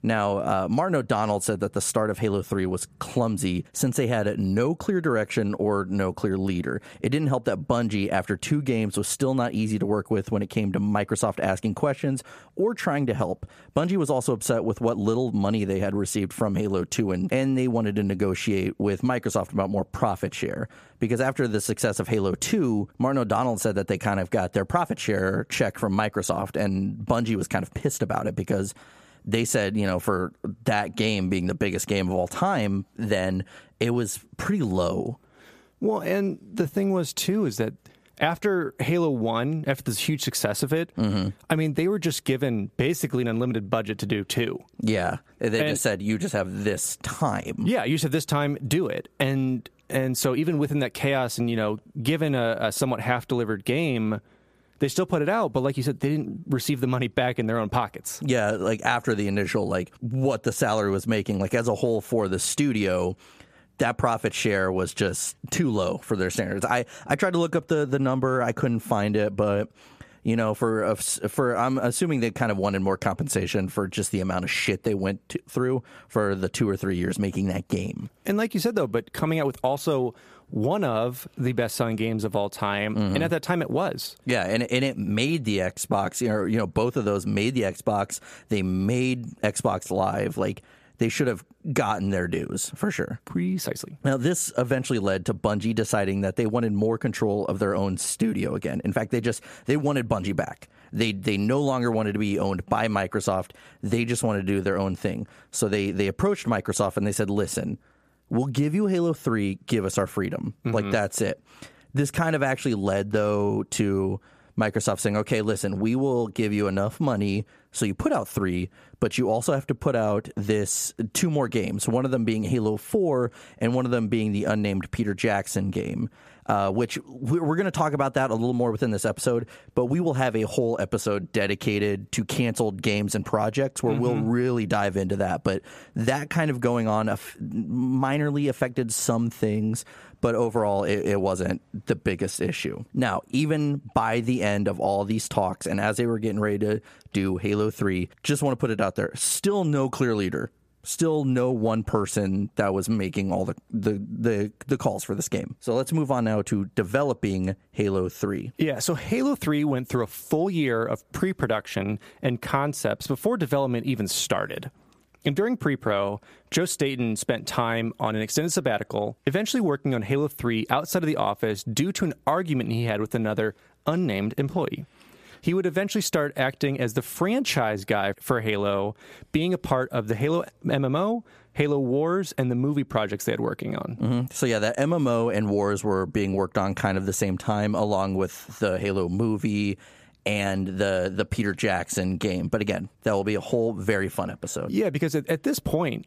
Now, uh, Martin O'Donnell said that the start of Halo 3 was clumsy since they had no clear direction or no clear leader. It didn't help that Bungie, after two games, was still not easy to work with when it came to Microsoft asking questions or trying to help. Bungie was also upset with what little money they had received from Halo 2, and, and they wanted to negotiate with Microsoft about more profit share. Because after the success of Halo 2, Martin O'Donnell said that they kind of got their profit share check from Microsoft, and Bungie was kind of pissed about it because. They said, you know, for that game being the biggest game of all time, then it was pretty low. well, and the thing was too, is that after Halo One, after this huge success of it, mm-hmm. I mean, they were just given basically an unlimited budget to do too. yeah, they and, just said, you just have this time. Yeah, you said this time, do it and and so even within that chaos, and you know, given a, a somewhat half delivered game, they still put it out but like you said they didn't receive the money back in their own pockets yeah like after the initial like what the salary was making like as a whole for the studio that profit share was just too low for their standards i i tried to look up the the number i couldn't find it but you know for for i'm assuming they kind of wanted more compensation for just the amount of shit they went to, through for the two or three years making that game and like you said though but coming out with also one of the best-selling games of all time, mm-hmm. and at that time it was. Yeah, and and it made the Xbox. You know, you know, both of those made the Xbox. They made Xbox Live. Like they should have gotten their dues for sure. Precisely. Now this eventually led to Bungie deciding that they wanted more control of their own studio again. In fact, they just they wanted Bungie back. They they no longer wanted to be owned by Microsoft. They just wanted to do their own thing. So they they approached Microsoft and they said, listen. We'll give you Halo 3, give us our freedom. Mm-hmm. Like, that's it. This kind of actually led, though, to Microsoft saying, okay, listen, we will give you enough money so you put out three, but you also have to put out this two more games one of them being Halo 4, and one of them being the unnamed Peter Jackson game. Uh, which we're going to talk about that a little more within this episode, but we will have a whole episode dedicated to canceled games and projects where mm-hmm. we'll really dive into that. But that kind of going on minorly affected some things, but overall it, it wasn't the biggest issue. Now, even by the end of all these talks, and as they were getting ready to do Halo 3, just want to put it out there still no clear leader. Still, no one person that was making all the, the, the, the calls for this game. So let's move on now to developing Halo 3. Yeah, so Halo 3 went through a full year of pre production and concepts before development even started. And during pre pro, Joe Staten spent time on an extended sabbatical, eventually working on Halo 3 outside of the office due to an argument he had with another unnamed employee. He would eventually start acting as the franchise guy for Halo being a part of the halo mmo halo wars and the movie projects they had working on mm-hmm. so yeah that mmo and wars were being worked on kind of the same time along with the halo movie and the, the peter jackson game but again that will be a whole very fun episode yeah because at, at this point